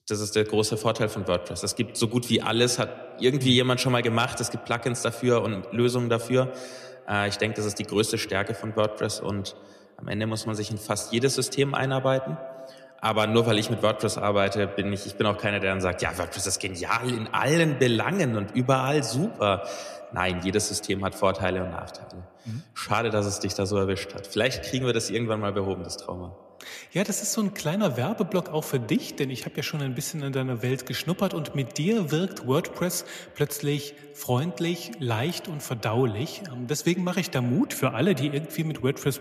das ist der große Vorteil von WordPress. Es gibt so gut wie alles hat irgendwie jemand schon mal gemacht, es gibt Plugins dafür und Lösungen dafür. Ich denke, das ist die größte Stärke von WordPress und am Ende muss man sich in fast jedes System einarbeiten. Aber nur weil ich mit WordPress arbeite, bin ich, ich bin auch keiner, der dann sagt, ja, WordPress ist genial in allen Belangen und überall super. Nein, jedes System hat Vorteile und Nachteile. Mhm. Schade, dass es dich da so erwischt hat. Vielleicht kriegen wir das irgendwann mal behoben, das Trauma. Ja, das ist so ein kleiner Werbeblock auch für dich, denn ich habe ja schon ein bisschen in deiner Welt geschnuppert und mit dir wirkt WordPress plötzlich freundlich, leicht und verdaulich. Deswegen mache ich da Mut für alle, die irgendwie mit WordPress,